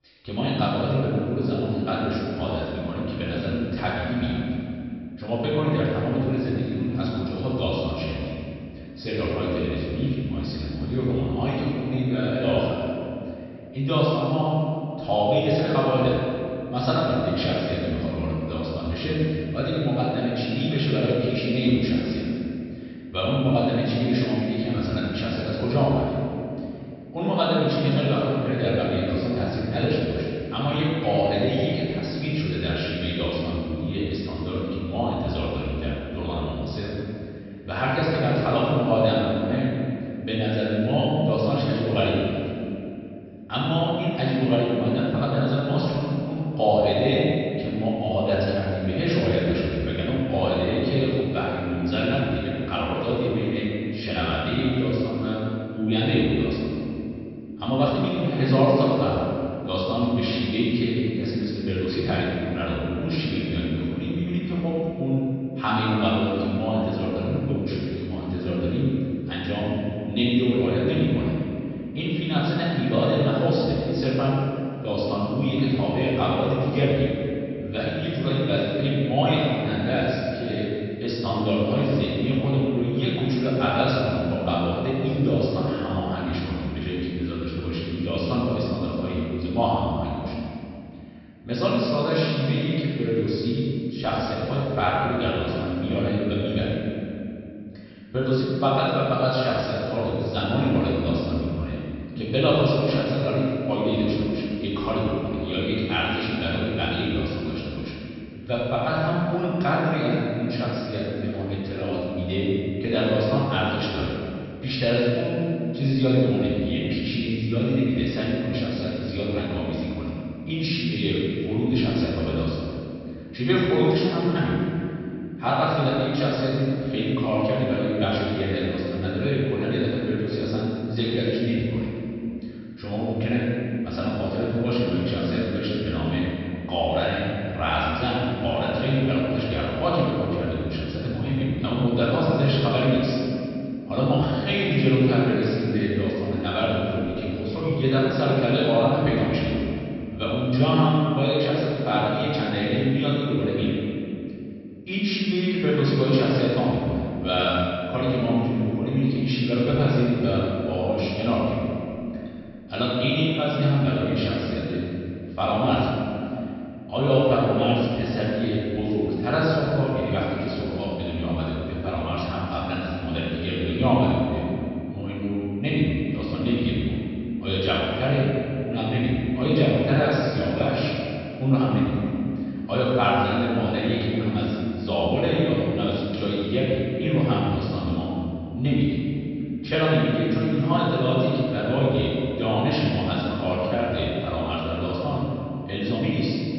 که ما این قواعد رو به مرور زمان انقدر بهشون عادت میکنیم که به نظرمون طبیعی میاد شما فکر کنید در تمام طول زندگیتون از کجاها داستان شنیدید سریال های تلویزیونی، فیلم های سینمایی، رمان هایی که خوندید و الی این داستان ها تابع یه سری قواعدن مثلا وقتی یک شخصیتی میخواد وارد داستان بشه باید یک مقدمه چینی بشه برای پیشینه اون شخصیت و اون مقدمه چینی به شما میگه که مثلا این شخصیت از کجا آمده اون مقدمه چینی خیلی وقتا ممکنه در بقیه داستان تاثیری نداشته باشه اما یک قاعده ای که تثبیت شده در شیوه داستانگویی استانداردی که ما انتظار داریم در دوران معاصر و هرکس که که برخلاف اون قاعده عمل کنه به نظر ما داستانش عجیب و غریب میاد اما این عجیب و غریب اومدن فقط به نظر ماست چون اون قاعده که ما عادت کردیم بهش رعایت نشده و گناه اون قاعده که خب وحی منزل نبوده یه قراردادیه بین شنونده یک داستان و گوینده اون داستان اما وقتی میریم هزار سال قبل داستان به شیوه ای که کسی مثل فردوسی تعریف میکنه رو به اون شیوه میایم بخونیم میبینیم که خب اون همه اون قواعدی که ما انتظار داریم رو به اون شکلی که ما انتظار داریم انجام نمیده و رعایت نمیکنه این فی نفسه نه ایراده نه حسنه این صرفا داستانگوییه که تابع قواعد دیگریه و این یه جورایی وظیفه مای خواننده است که استانداردهای ذهنی خودمون رو یک کوچولو عوض کنیم با قواعد این داستان هماهنگش کنیم به جایی که انتظار داشته باشیم این داستان با استانداردهای امروز ما هماهنگ باشه مثال ساده شیوهیه که فردوسی شخصیت‌های فرعی رو در داستان میاره و میبره فردوسی فقط و فقط شخصیت ها رو زمانی وارد داستان میکنه که بلافاصله اون شخصیت قرار یک فایده ای داشته باشه یه کاری بکنه یا یک ارزشی برای بقیه ای داستان داشته باشه و فقط هم اون قدری از اون شخصیت به ما اطلاعات میده که در داستان ارزش داره بیشتر از اون چیز زیادی به ما نمیگی یعنی پیشینه زیادی نمیده سعی نمیکنه شخصیت رو زیاد رنگ میزی کنه این شیوه ورود شخصیت ها به داستانه شیوه خروجشون هم همینه هر وقت یه دفعه یک شخصیتی خیلی کار کردی برای بخش دیگری از داستان نداره کلا یه دفعه فردوسی اصلاً ذکری ازش نمیکنه شما ممکنه مثلا خاطرتون باشه ما یک شخصیتی داشتیم به نام قارن رزمزن این قارن خیلی برای خودش گرد و خاکی به پا کرده بود و شخصیت مهمی بود اما مدت هاست ازش خبری نیست حالا ما خیلی جلوتر برسیم به داستان نبرد بزرگ که یه دفعه سر کله قارن هم پیدا میشه دوباره و اونجا هم با یک شخصیت فرعی چند دقیقه میاد و دوباره میره این شیوه که فردوسی با این شخصیت تا میکنه و کاری که ما میتونیم بکنیم اینه که این شیوه رو بپذیریم و باهاش کنار بیایم الان عین این قضیه هم برای این شخصیت فرامرزه آیا فرامرز پسری بزرگتر از سهراب یعنی وقتی که سهراب به دنیا آمده بوده فرامرز هم قبلا از مادر دیگر به دنیا آمده بوده ما این رو نمیدونیم داستان نمیگه به ما آیا جوانتره اون هم نمیدونیم آیا جوانتر از سیاوش اون رو هم نمیدونیم آیا فرزند مادریه که اون هم از زابله یا اون هم از جای دیگریه این رو هم داستان به ما نمیگه چرا نمیگه چون اینها اطلاعاتیه که برای دانش ما از کار کرده فرامرز در داستان الزامی نیست